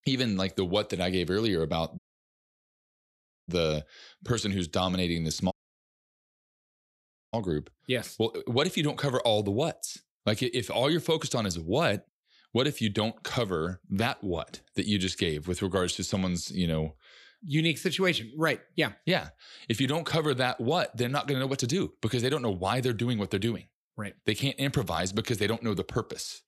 Even like the what that I gave earlier about the person who's dominating the small group. Yes. Well, what if you don't cover all the whats? Like, if all you're focused on is what, what if you don't cover that what that you just gave with regards to someone's you know unique situation right yeah yeah if you don't cover that what they're not going to know what to do because they don't know why they're doing what they're doing right they can't improvise because they don't know the purpose